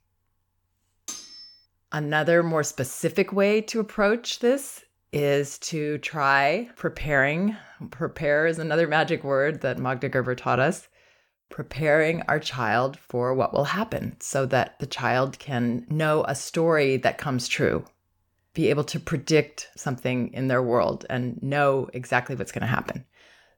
Another more specific way to approach this is to try preparing. Prepare is another magic word that Magda Gerber taught us. Preparing our child for what will happen so that the child can know a story that comes true, be able to predict something in their world and know exactly what's going to happen.